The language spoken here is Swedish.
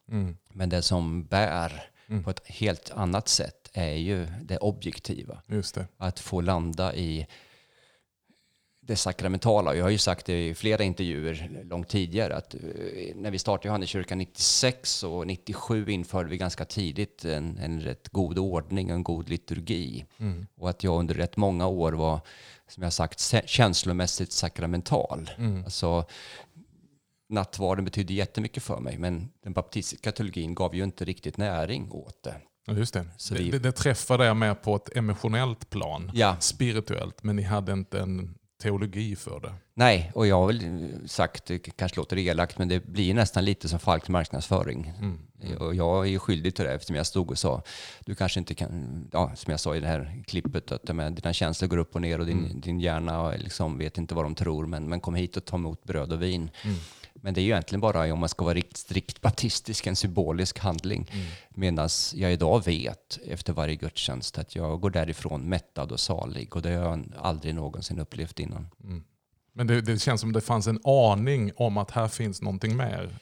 mm. Men det som bär, Mm. på ett helt annat sätt är ju det objektiva. Just det. Att få landa i det sakramentala. Jag har ju sagt det i flera intervjuer långt tidigare. att När vi startade Johannekyrkan 96 och 97 införde vi ganska tidigt en, en rätt god ordning och en god liturgi. Mm. Och att jag under rätt många år var, som jag har sagt, känslomässigt sakramental. Mm. Alltså, Nattvarden betydde jättemycket för mig, men den baptistiska teologin gav ju inte riktigt näring åt det. Ja, just det. det. Det träffade jag mer på ett emotionellt plan, ja. spirituellt, men ni hade inte en teologi för det. Nej, och jag har väl sagt, det kanske låter elakt, men det blir nästan lite som falkmarknadsföring. Mm. Och Jag är skyldig till det eftersom jag stod och sa, Du kanske inte kan. Ja, som jag sa i det här klippet, att med dina känslor går upp och ner och din, mm. din hjärna liksom vet inte vad de tror, men man kom hit och ta emot bröd och vin. Mm. Men det är ju egentligen bara, om man ska vara riktigt strikt baptistisk, en symbolisk handling. Mm. Medan jag idag vet, efter varje gudstjänst, att jag går därifrån mättad och salig. Och det har jag aldrig någonsin upplevt innan. Mm. Men det, det känns som att det fanns en aning om att här finns någonting mer